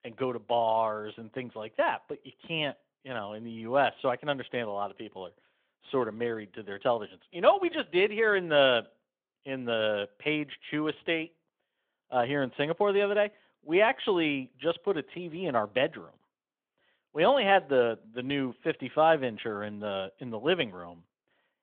and go to bars and things like that but you can't you know in the us so i can understand a lot of people are sort of married to their televisions you know what we just did here in the in the page chu estate uh, here in singapore the other day we actually just put a tv in our bedroom we only had the the new 55 incher in the in the living room